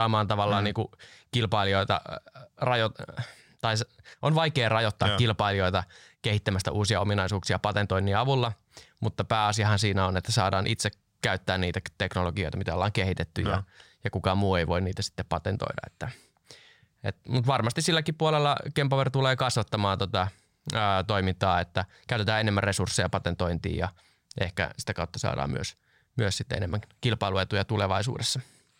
tavallaan hmm. niin kuin kilpailijoita rajo, tai On vaikea rajoittaa hmm. kilpailijoita kehittämästä uusia ominaisuuksia patentoinnin avulla, mutta pääasiahan siinä on, että saadaan itse käyttää niitä teknologioita, mitä ollaan kehitetty, hmm. ja, ja kukaan muu ei voi niitä sitten patentoida. Että, et, mut varmasti silläkin puolella Kempower tulee kasvattamaan tuota, ää, toimintaa, että käytetään enemmän resursseja patentointiin, ja ehkä sitä kautta saadaan myös, myös sitten enemmän kilpailuetuja tulevaisuudessa.